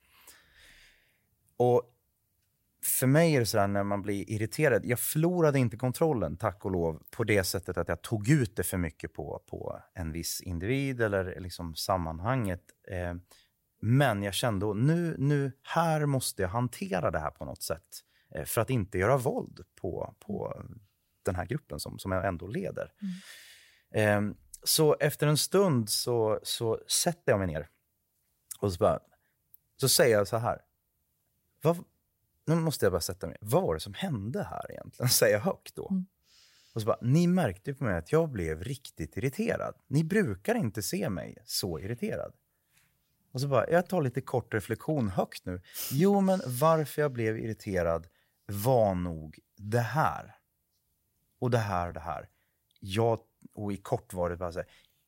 Och för mig är det sådär, när man blir irriterad, jag förlorade inte kontrollen, tack och lov, på det sättet att jag tog ut det för mycket på, på en viss individ eller liksom sammanhanget. Men jag kände, nu, nu, här måste jag hantera det här på något sätt, för att inte göra våld på, på den här gruppen som, som jag ändå leder. Mm. Så efter en stund så, så sätter jag mig ner och så, bara, så säger jag så här, vad, nu måste jag bara sätta mig. Vad var det som hände här egentligen? Säger högt då. Och så bara, ni märkte på mig att jag blev riktigt irriterad. Ni brukar inte se mig så irriterad. Och så bara, jag tar lite kort reflektion högt nu. Jo, men varför jag blev irriterad var nog det här. Och det här det här. Jag, och i kort var det bara så